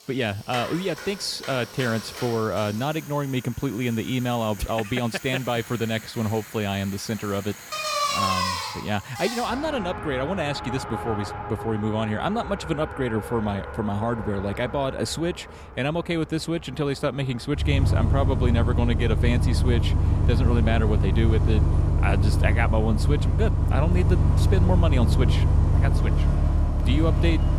But yeah, uh, yeah. Thanks, uh, Terrence, for uh, not ignoring me completely in the email. I'll, I'll be on standby for the next one. Hopefully, I am the center of it. Um, but yeah, I you know I'm not an upgrade. I want to ask you this before we before we move on here. I'm not much of an upgrader for my for my hardware. Like I bought a Switch, and I'm okay with this Switch until they stop making Switch games. I'm probably never going to get a fancy Switch. Doesn't really matter what they do with it. I just I got my one Switch. I'm good. I don't need to spend more money on Switch. I got Switch. Do you update?